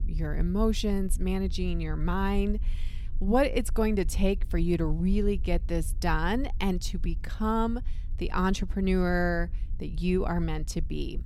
your emotions, managing your mind, what it's going to take for you to really get this done and to become the entrepreneur that you are meant to be.